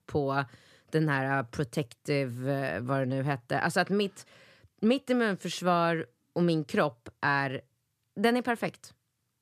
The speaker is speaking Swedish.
på den här protective, vad det nu hette. Alltså att mitt, mitt immunförsvar och min kropp är, den är perfekt.